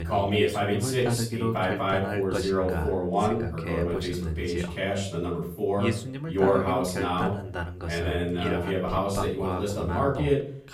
call me at 586 855 4041 or go to my Facebook page, Cash, the number four, your house now. And then uh, if you have a house that you want to list on the market